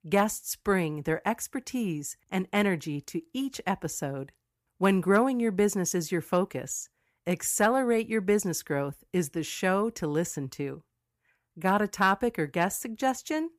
guests bring their expertise and energy to each episode. When growing your business is your focus, accelerate your business growth is the show to listen to. Got a topic or guest suggestion?